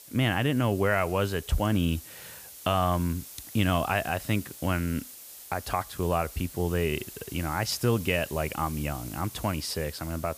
man i didn't know where i was at 20 um, you know i i think when I talk to a lot of people, they, you know, I still get like, I'm young. I'm 26. I'm about